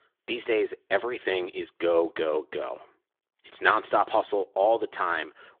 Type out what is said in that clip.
These days, everything is go, go, go. It's nonstop hustle all the time.